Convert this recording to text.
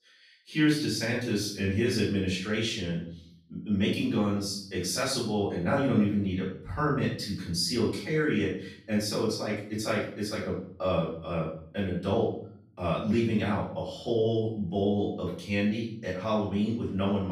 here's desantis and his administration m- making guns accessible and now you don't even need a permit to conceal carry it and so it's like it's like it's like a, a, a an adult Leaving out a whole bowl of candy at Halloween with no one